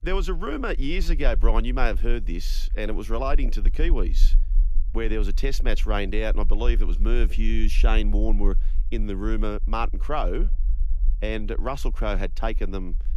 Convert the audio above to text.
There was a rumor years ago, Brian. You may have heard this, and it was relating to the Kiwis, where there was a test match rained out, and I believe it was Merv Hughes, Shane Warne were in the rumor, Martin Crowe, and Russell Crowe had taken them